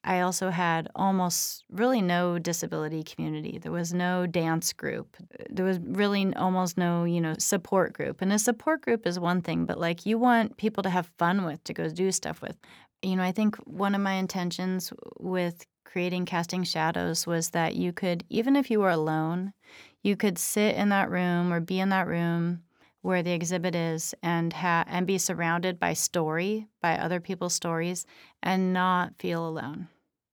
I also had almost really no disability community. There was no dance group. There was really almost no, you know, support group. And a support group is one thing, but, like, you want people to have fun with, to go do stuff with. You know, I think one of my intentions with creating Casting Shadows was that you could, even if you were alone, you could sit in that room or be in that room where the exhibit is and, ha- and be surrounded by story, by other people's stories, and not feel alone